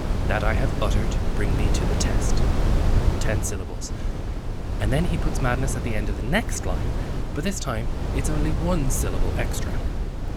That I have uttered, bring me to the test. Ten syllables. And then he puts madness at the end of the next line, but this time it's only one syllable extra.